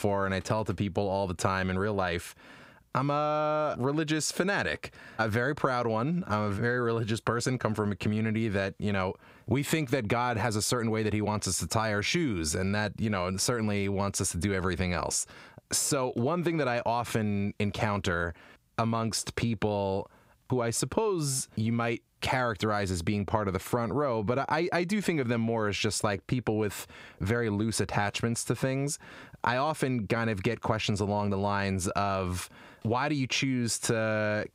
and I tell it to people all the time in real life, I'm a religious fanatic. A very proud one. I'm a very religious person. Come from a community that, you know, we think that God has a certain way that He wants us to tie our shoes and that, you know, certainly wants us to do everything else. So, one thing that I often encounter amongst people who I suppose you might characterize as being part of the front row, but I, I do think of them more as just like people with very loose attachments to things. I often kind of get questions along the lines of, why do you choose to